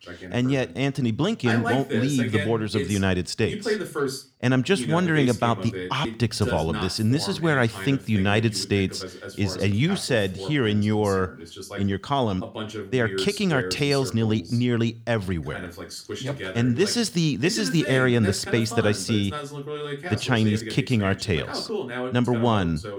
and yet anthony blinken won't leave the borders of the united states and i'm just wondering about the optics of all of this and this is where i think the united states is and you said here in your in your column they are kicking our tails nearly nearly everywhere yep. and this is the this is the area and the space that i see the chinese kicking our tails number one